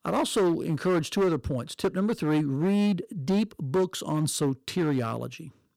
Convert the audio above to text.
i'd also encourage two other points tip number three read deep books on soteriology